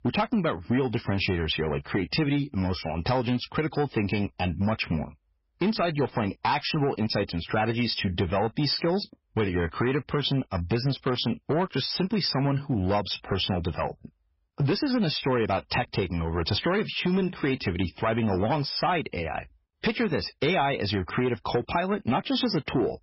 We're talking about real differentiators here like creativity, emotional intelligence, critical thinking, and much more. Inside, you'll find actionable insights and strategies to develop these skills, whether you're a creative person, a business person, or just simply someone who loves personal development. This isn't a story about tech taking over. It's a story of human creativity thriving alongside AI. Picture this AI as your creative co pilot, not just as a tool,